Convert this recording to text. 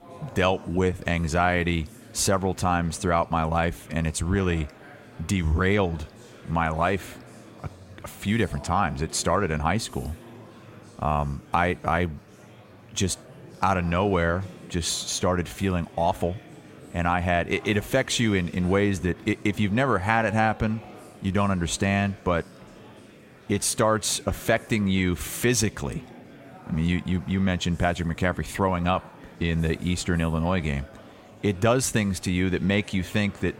dealt with anxiety several times throughout my life and it's really derailed my life a, a few different times it started in high school um, I, I just out of nowhere just started feeling awful and i had it, it affects you in, in ways that if you've never had it happen you don't understand, but it starts affecting you physically. I mean, you, you, you mentioned Patrick McCaffrey throwing up in the Eastern Illinois game. It does things to you that make you think that